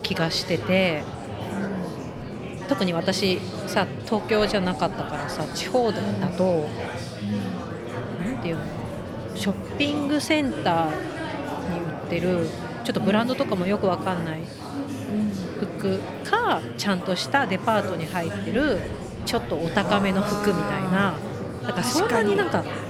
気がしてて、うんうん、特に私さ東京じゃなかったからさ地方だと、うんうん、なんていうのショッピングセンターに売ってるちょっとブランドとかもよくわかんない服かちゃんとしたデパートに入ってるちょっとお高めの服みたいなだからそんなになんか